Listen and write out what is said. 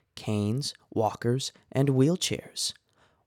canes, walkers, and wheelchairs.